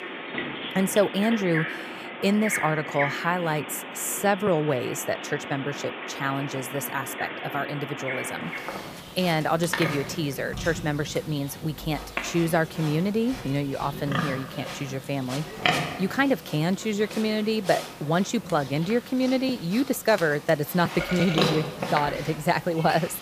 And so Andrew, in this article, highlights several ways that church membership challenges this aspect of our individualism. And I'll just give you a teaser. Church membership means we can't choose our community. You know, you often hear you can't choose your family. You kind of can choose your community, but once you plug into your community, you discover that it's not the community you thought it exactly was.